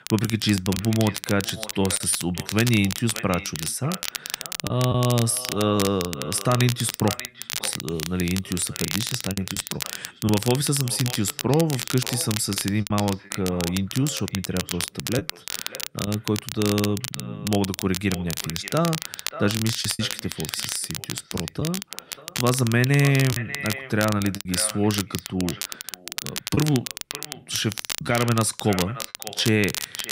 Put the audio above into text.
Въпреки, че из Бамбу мога да ти кажа, че то с обикновения Интиус права чудеса, а, а, стана Интиус Про. Интиус са предишни, стане Интиус Про. Но в офиса съм с Интиус Про, вкъщи съм с един малък Интиус, защото ми трябва просто таблет, който да мога да коригирам някакви неща. Даже мисля, че всичките в офиса са с Интиус Прота. Това за мен е, ако трябва нали, да ги сложа като. Първо ще вкараме една скоба, че